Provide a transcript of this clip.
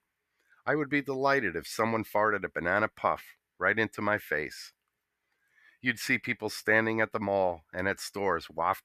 I would be delighted if someone farted a banana puff right into my face. You'd see people standing at the mall and at stores